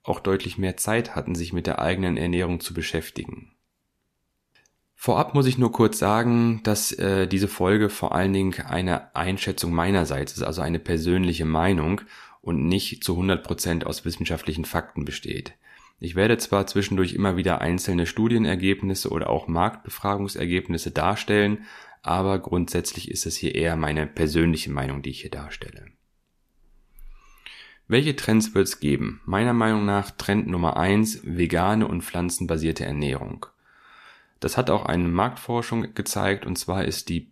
auch deutlich mehr Zeit hatten, sich mit der eigenen Ernährung zu beschäftigen. Vorab muss ich nur kurz sagen, dass äh, diese Folge vor allen Dingen eine Einschätzung meinerseits ist, also eine persönliche Meinung und nicht zu 100% aus wissenschaftlichen Fakten besteht. Ich werde zwar zwischendurch immer wieder einzelne Studienergebnisse oder auch Marktbefragungsergebnisse darstellen, aber grundsätzlich ist es hier eher meine persönliche Meinung, die ich hier darstelle. Welche Trends wird es geben? Meiner Meinung nach Trend Nummer 1: Vegane und pflanzenbasierte Ernährung. Das hat auch eine Marktforschung gezeigt, und zwar ist die